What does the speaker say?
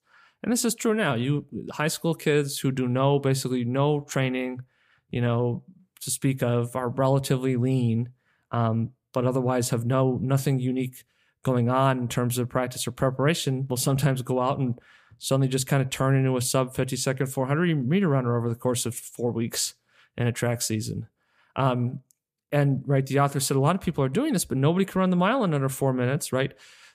and this is true now. You high school kids who do no basically no training, you know. To speak of are relatively lean, um, but otherwise have no nothing unique going on in terms of practice or preparation. Will sometimes go out and suddenly just kind of turn into a sub fifty second four hundred meter runner over the course of four weeks in a track season. um And right, the author said a lot of people are doing this, but nobody can run the mile in under four minutes, right?